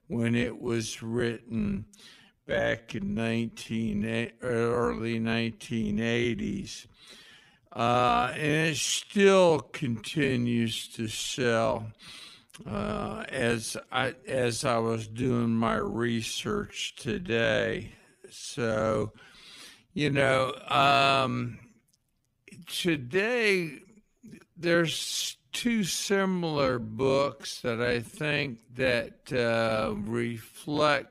when it was written back in the early 1980s, uh, and it still continues to sell uh, as, I, as I was doing my research today. So, you know, um, today there's two similar books that I think that uh,